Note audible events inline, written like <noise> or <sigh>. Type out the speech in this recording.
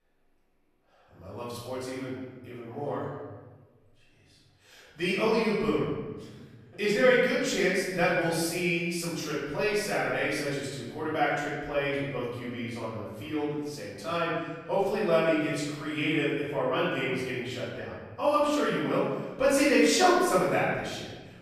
I might love sports even even more.. Jeez, The OU boomer. <laughs> Is there a good chance that we'll see some trick plays Saturday, such as two quarterback trick plays with both QBs on the field at the same time? Hopefully, Levy gets creative if our run game is getting shut down. Oh, I'm sure you will. But see, they've shown some of that this year.